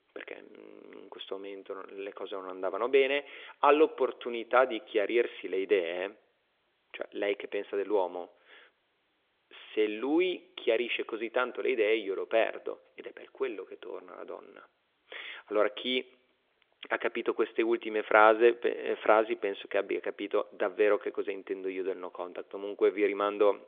perché in questo momento le cose non andavano bene, ha l'opportunità di chiarirsi le idee, cioè lei che pensa dell'uomo, se lui chiarisce così tanto le idee io lo perdo ed è per quello che torna la donna. Allora chi ha capito queste ultime frase, frasi penso che abbia capito davvero che cosa intendo io del no contact, comunque vi rimando